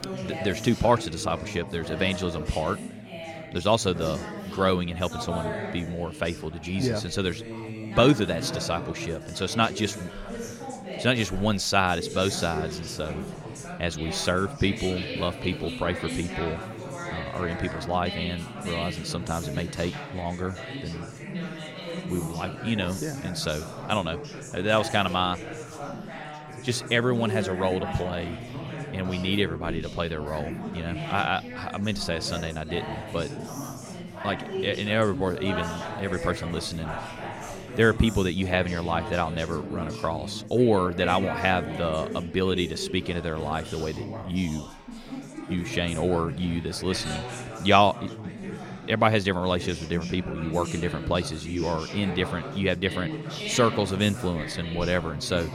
there's two parts of discipleship. there's evangelism part. there's also the growing and helping someone to be more faithful to jesus. Yeah. and so there's both of that's discipleship. and so it's not just it's not just one side. it's both sides. and so as we serve people, love people, pray for people, uh, are in people's life, and realizing sometimes it may take longer, then we would like – you know. Yeah. And so, I don't know. That was kind of my – just everyone has a role to play and we need everybody to play their role, you know. I I, I meant to say a Sunday and I didn't, but, like, in every – even every person listening, there are people that you have in your life that I'll never run across or that I won't have the ability to speak into their life the way that you – you, Shane, or you that's listening. Y'all – Everybody has different relationships with different people. You work in different places. You are in different. You have different circles of influence and whatever. And so,